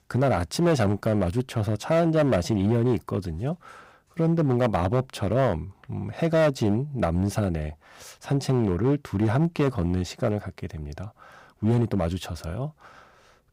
그날 아침에 잠깐 마주쳐서 차한잔 마신 인연이 있거든요. 그런데 뭔가 마법처럼 해가 진 남산의 산책로를 둘이 함께 걷는 시간을 갖게 됩니다. 우연히 또 마주쳐서요